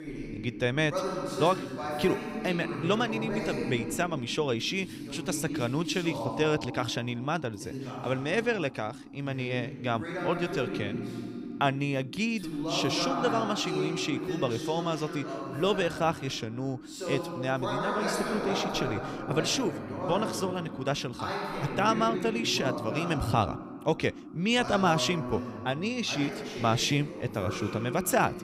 אני אגיד את האמת, לא רק, כאילו, הם לא מעניינים לי את הביצה במישור האישי, פשוט הסקרנות שלי חותרת לכך שאני אלמד על זה. אבל מעבר לכך, אם אני אהיה גם עוד יותר כן, אני אגיד ששום דבר מהשינויים שיקרו ברפורמה הזאת לא בהכרח ישנו את פני המדינה בהסתכלות האישית שלי. אבל שוב, בוא נחזור לנקודה שלך. אתה אמרת לי שהדברים הם חרא. אוקיי, okay, מי אתה מאשים פה? אני אישית מאשים את הרשות המבצעת.